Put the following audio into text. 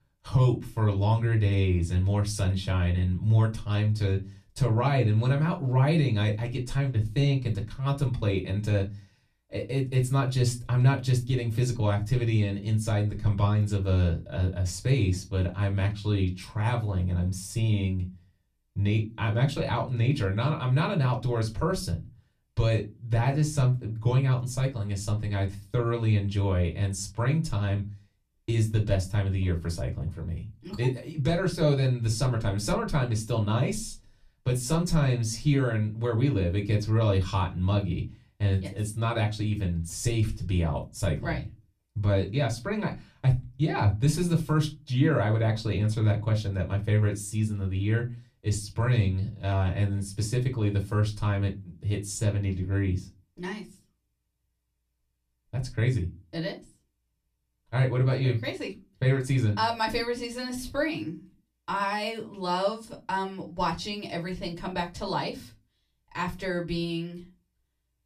hope for longer days and more sunshine and more time to to ride and when I'm out riding I, I get time to think and to contemplate and to it, it's not just I'm not just getting physical activity in inside the combines of a, a, a space, but I'm actually traveling and I'm seeing. I'm actually out in nature. Not I'm not an outdoors person, but that is something. Going out and cycling is something I thoroughly enjoy. And springtime is the best time of the year for cycling for me. Okay. It, better so than the summertime. Summertime is still nice, but sometimes here and where we live, it gets really hot and muggy and yes. it's not actually even safe to be out cycling right. but yeah spring I, I yeah this is the first year i would actually answer that question that my favorite season of the year is spring uh, and specifically the first time it hits 70 degrees nice that's crazy it is all right what about you Very crazy favorite season uh, my favorite season is spring i love um watching everything come back to life after being